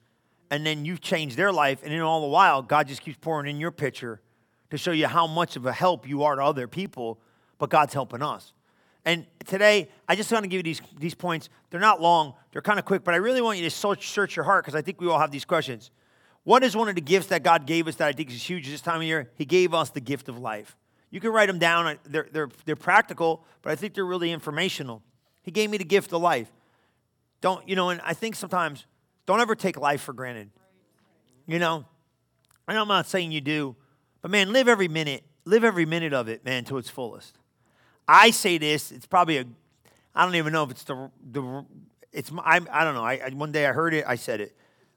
and then you've changed their life. And then all the while, God just keeps pouring in your pitcher to show you how much of a help you are to other people, but God's helping us. And today, I just want to give you these, these points. They're not long, they're kind of quick, but I really want you to search your heart because I think we all have these questions what is one of the gifts that god gave us that i think is huge this time of year he gave us the gift of life you can write them down they're, they're, they're practical but i think they're really informational he gave me the gift of life don't you know and i think sometimes don't ever take life for granted you know i know i'm not saying you do but man live every minute live every minute of it man to its fullest i say this it's probably a i don't even know if it's the the. it's i'm i i do not know I, I one day i heard it i said it